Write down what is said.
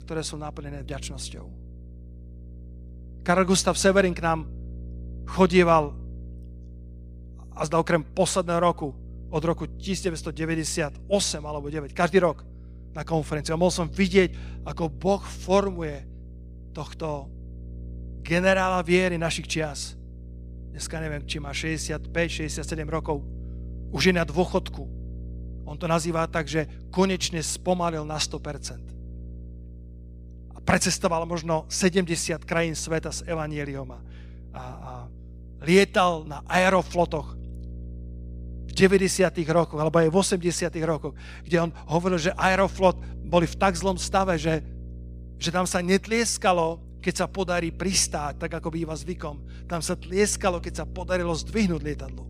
ktoré sú naplnené vďačnosťou. Karl Gustav Severin k nám chodieval a zda okrem posledného roku, od roku 1998 alebo 9, každý rok na konferenciu. A mohol som vidieť, ako Boh formuje tohto generála viery našich čias, dneska neviem, či má 65, 67 rokov, už je na dôchodku. On to nazýva tak, že konečne spomalil na 100%. A precestoval možno 70 krajín sveta s Evaneliom a, a, a, lietal na aeroflotoch v 90. rokoch, alebo aj v 80. rokoch, kde on hovoril, že aeroflot boli v tak zlom stave, že, že tam sa netlieskalo keď sa podarí pristáť, tak ako býva zvykom. Tam sa tlieskalo, keď sa podarilo zdvihnúť lietadlo.